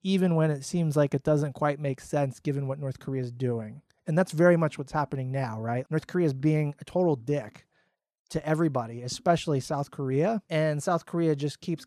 even when it seems like it doesn't quite make sense given what North Korea is doing. And that's very much what's happening now, right? North Korea is being a total dick to everybody, especially South Korea. And South Korea just keeps